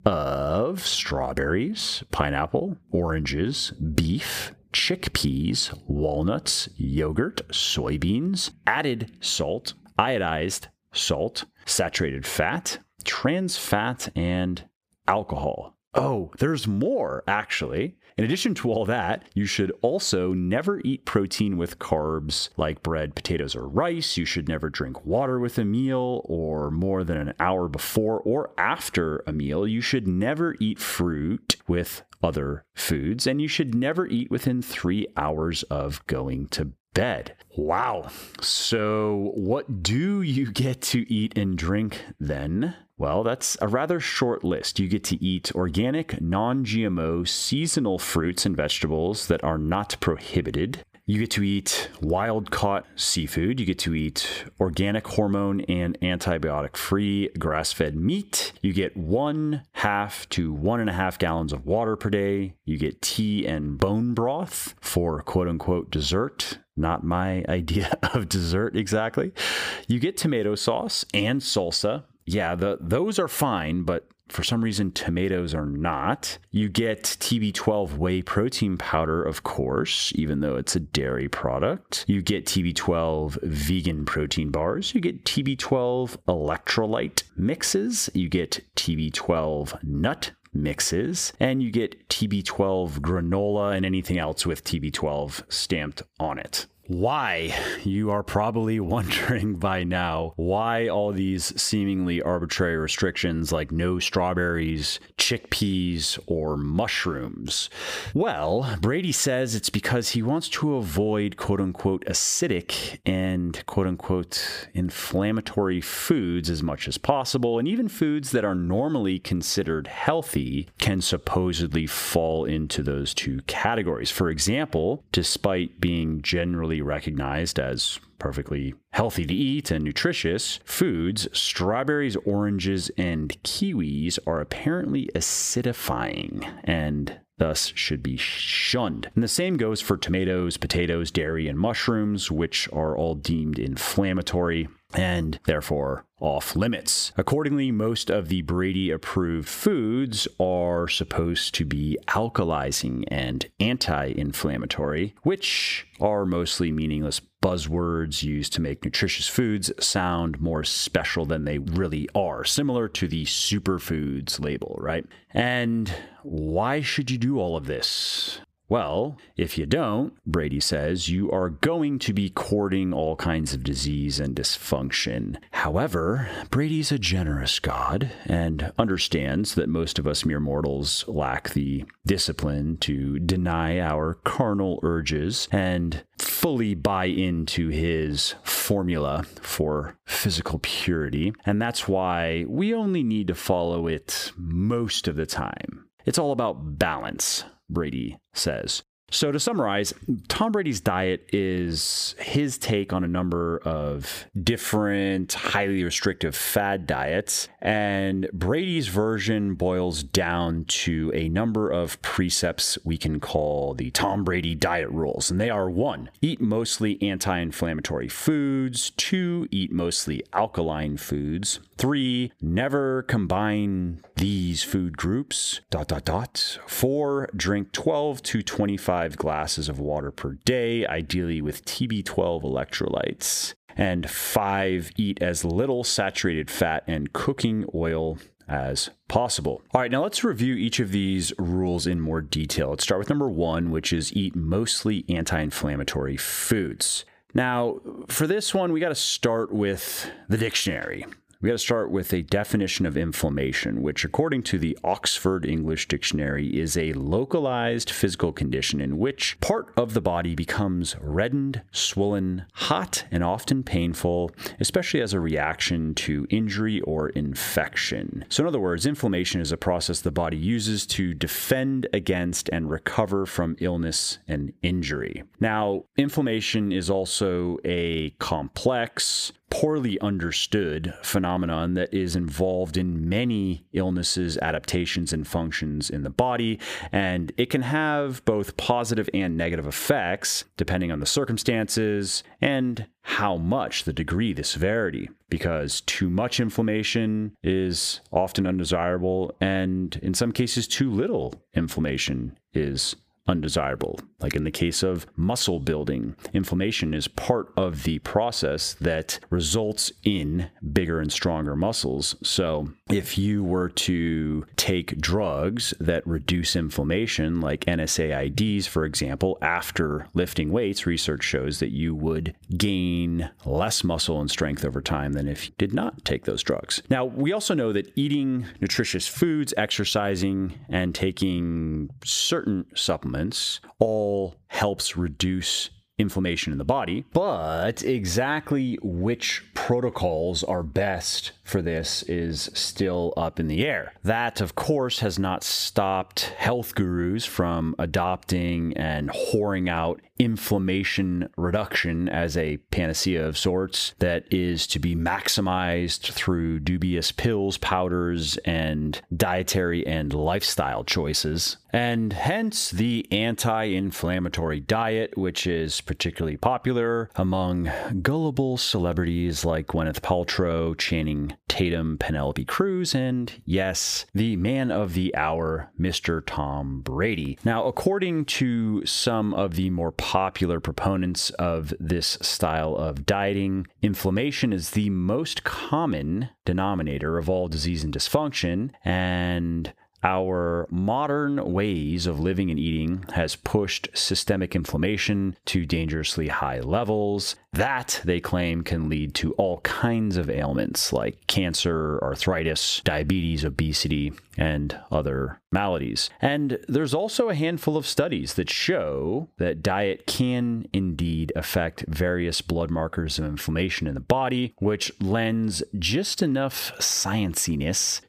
of strawberries, pineapple, oranges, beef, chickpeas, walnuts, yogurt, soybeans, added salt, iodized salt. Saturated fat, trans fat, and alcohol. Oh, there's more, actually. In addition to all that, you should also never eat protein with carbs like bread, potatoes, or rice. You should never drink water with a meal or more than an hour before or after a meal. You should never eat fruit with other foods, and you should never eat within three hours of going to bed. Wow. So, what do you get to eat and drink then? Well, that's a rather short list. You get to eat organic, non GMO, seasonal fruits and vegetables that are not prohibited. You get to eat wild caught seafood. You get to eat organic hormone and antibiotic free grass fed meat. You get one half to one and a half gallons of water per day. You get tea and bone broth for quote unquote dessert. Not my idea of dessert exactly. You get tomato sauce and salsa. Yeah, the, those are fine, but for some reason, tomatoes are not. You get TB12 whey protein powder, of course, even though it's a dairy product. You get TB12 vegan protein bars. You get TB12 electrolyte mixes. You get TB12 nut. Mixes and you get TB12 granola and anything else with TB12 stamped on it. Why? You are probably wondering by now why all these seemingly arbitrary restrictions, like no strawberries chickpeas or mushrooms well brady says it's because he wants to avoid quote-unquote acidic and quote-unquote inflammatory foods as much as possible and even foods that are normally considered healthy can supposedly fall into those two categories for example despite being generally recognized as perfectly Healthy to eat and nutritious foods, strawberries, oranges, and kiwis are apparently acidifying and thus should be shunned. And the same goes for tomatoes, potatoes, dairy, and mushrooms, which are all deemed inflammatory and therefore off limits. Accordingly, most of the Brady approved foods are supposed to be alkalizing and anti inflammatory, which are mostly meaningless. Buzzwords used to make nutritious foods sound more special than they really are, similar to the superfoods label, right? And why should you do all of this? Well, if you don't, Brady says you are going to be courting all kinds of disease and dysfunction. However, Brady's a generous god and understands that most of us mere mortals lack the discipline to deny our carnal urges and fully buy into his formula for physical purity, and that's why we only need to follow it most of the time. It's all about balance, Brady. Says. So to summarize, Tom Brady's diet is his take on a number of different highly restrictive fad diets. And Brady's version boils down to a number of precepts we can call the Tom Brady diet rules. And they are one, eat mostly anti inflammatory foods, two, eat mostly alkaline foods, three, never combine. These food groups, dot, dot, dot. Four, drink 12 to 25 glasses of water per day, ideally with TB12 electrolytes. And five, eat as little saturated fat and cooking oil as possible. All right, now let's review each of these rules in more detail. Let's start with number one, which is eat mostly anti inflammatory foods. Now, for this one, we gotta start with the dictionary. We gotta start with a definition of inflammation, which, according to the Oxford English Dictionary, is a localized physical condition in which part of the body becomes reddened, swollen, hot, and often painful, especially as a reaction to injury or infection. So, in other words, inflammation is a process the body uses to defend against and recover from illness and injury. Now, inflammation is also a complex, Poorly understood phenomenon that is involved in many illnesses, adaptations, and functions in the body. And it can have both positive and negative effects depending on the circumstances and how much, the degree, the severity. Because too much inflammation is often undesirable, and in some cases, too little inflammation is undesirable. Like in the case of muscle building, inflammation is part of the process that results in bigger and stronger muscles. So, if you were to take drugs that reduce inflammation, like NSAIDs, for example, after lifting weights, research shows that you would gain less muscle and strength over time than if you did not take those drugs. Now, we also know that eating nutritious foods, exercising, and taking certain supplements. All helps reduce inflammation in the body. But exactly which protocols are best for this is still up in the air. That, of course, has not stopped health gurus from adopting and whoring out inflammation reduction as a panacea of sorts that is to be maximized through dubious pills, powders, and dietary and lifestyle choices. And hence the anti inflammatory diet, which is particularly popular among gullible celebrities like Gwyneth Paltrow, Channing Tatum, Penelope Cruz, and yes, the man of the hour, Mr. Tom Brady. Now, according to some of the more popular proponents of this style of dieting, inflammation is the most common denominator of all disease and dysfunction. And our modern ways of living and eating has pushed systemic inflammation to dangerously high levels that they claim can lead to all kinds of ailments like cancer arthritis diabetes obesity and other maladies. And there's also a handful of studies that show that diet can indeed affect various blood markers of inflammation in the body, which lends just enough scienceiness